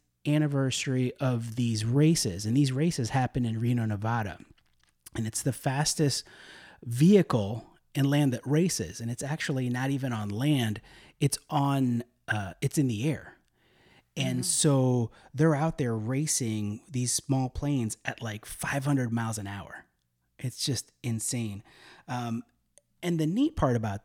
anniversary of these races, and these races happen in Reno, Nevada, and it's the fastest vehicle in land that races, and it's actually not even on land. It's on, uh, it's in the air. And mm-hmm. so they're out there racing these small planes at like 500 miles an hour. It's just insane. Um, and the neat part about